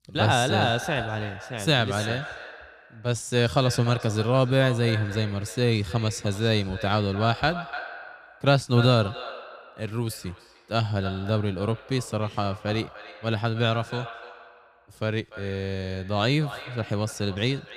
لا لا صعب عليه صعب, صعب لسه. عليه بس خلصوا المركز الرابع زيهم زي مارسي خمس هزايم وتعادل واحد كراس نودار الروسي تأهل للدوري الأوروبي صراحة فريق ولا حد بيعرفه وفريق اه ضعيف مش رح يوصل بعيد